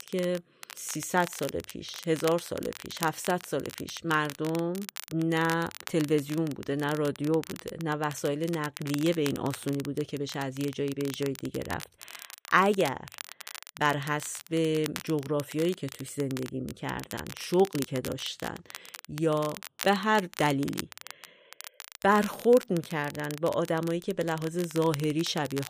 که 300 سال پیش، هزار سال پیش، 700 سال پیش مردم نه تلویزیون بوده، نه رادیو بوده، نه وسایل نقلیه به این آسونی بوده که بشه از یه جایی به یه جای دیگه رفت. اگر بر حسب جغرافیایی که توش زندگی میکردن شغلی که داشتن یا به هر دلیلی برخورد میکردن با آدمایی که به لحاظ ظاهری شبیه